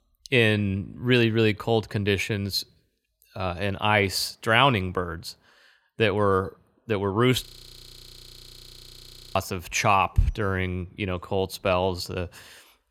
in really, really cold conditions uh and ice drowning birds that were that were roosting lots of chop during you know cold spells